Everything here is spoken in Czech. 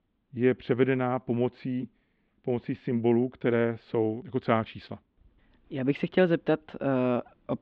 je převedená pomocí pomocí symbolů, které jsou jako celá čísla. Já bych se chtěl zeptat,